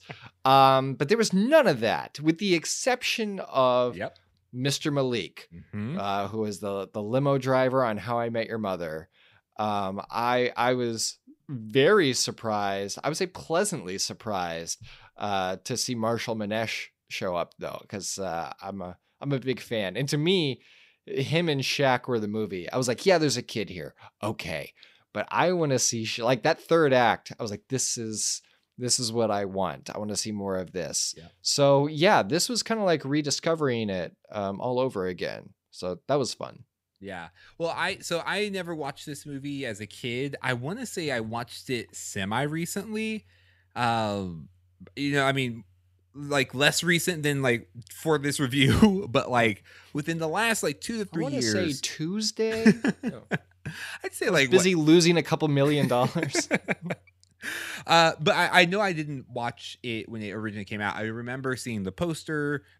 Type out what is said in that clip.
Um, but there was none of that with the exception of yep. Mr. Malik, mm-hmm. uh who is the the limo driver on How I Met Your Mother. Um, I I was very surprised. I would say pleasantly surprised uh, to see Marshall Manesh show up though cuz uh, I'm a I'm a big fan. And to me him and Shaq were the movie. I was like, "Yeah, there's a kid here." Okay. But I want to see like that third act. I was like, "This is this is what I want. I want to see more of this." Yeah. So yeah, this was kind of like rediscovering it um, all over again. So that was fun. Yeah. Well, I so I never watched this movie as a kid. I want to say I watched it semi recently. Uh, you know, I mean, like less recent than like for this review, but like within the last like two to three I want years. To say Tuesday. no. I'd say was like busy what? losing a couple million dollars, uh, but I, I know I didn't watch it when it originally came out. I remember seeing the poster,